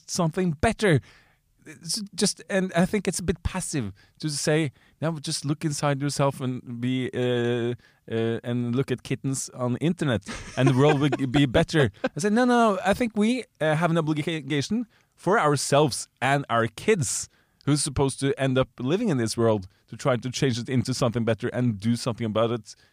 something better. Just and I think it's a bit passive to say now. Just look inside yourself and be uh, uh, and look at kittens on the internet, and the world will be better. I said no, no. I think we uh, have an obligation for ourselves and our kids, who's supposed to end up living in this world, to try to change it into something better and do something about it,